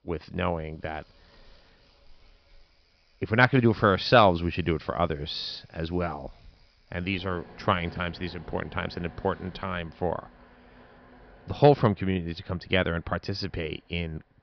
with knowing that. If we're not going to do it for ourselves, we should do it for others as well. And these are trying times; these are important times—an important time for the whole firm community to come together and participate in